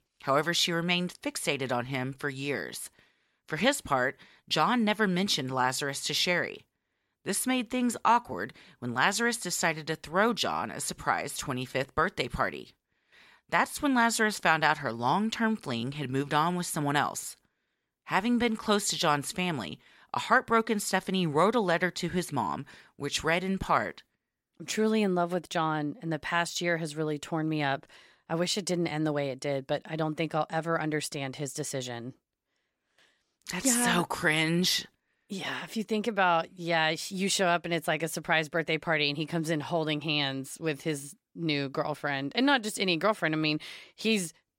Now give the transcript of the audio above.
however she remained fixated on him for years. For his part, John never mentioned Lazarus to Sherry. This made things awkward when Lazarus decided to throw John a surprise twenty fifth birthday party. That's when Lazarus found out her long term fling had moved on with someone else. Having been close to John's family, a heartbroken Stephanie wrote a letter to his mom, which read in part. I'm truly in love with John and the past year has really torn me up. I wish it didn't end the way it did, but I don't think I'll ever understand his decision. That's yeah. so cringe. Yeah, if you think about, yeah, you show up and it's like a surprise birthday party and he comes in holding hands with his new girlfriend, and not just any girlfriend, I mean, he's